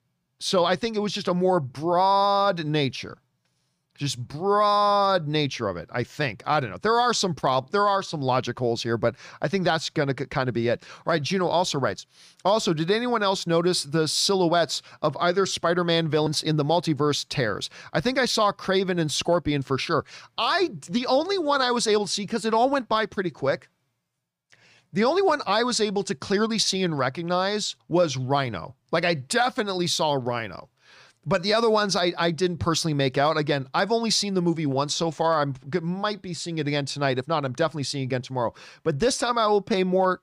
So I think it was just a more broad nature. Just broad nature of it, I think. I don't know. There are some problem there are some logic holes here, but I think that's gonna c- kind of be it. All right, Juno also writes Also, did anyone else notice the silhouettes of either Spider Man villains in the multiverse tears? I think I saw Craven and Scorpion for sure. I the only one I was able to see, because it all went by pretty quick. The only one I was able to clearly see and recognize was Rhino. Like, I definitely saw Rhino. But the other ones I, I didn't personally make out. Again, I've only seen the movie once so far. I might be seeing it again tonight. If not, I'm definitely seeing it again tomorrow. But this time I will pay more